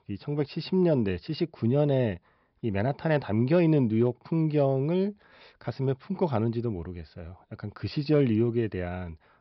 이 (1970년대) (79년에) 이 맨하탄에 담겨있는 뉴욕 풍경을 가슴에 품고 가는지도 모르겠어요 약간 그 시절 뉴욕에 대한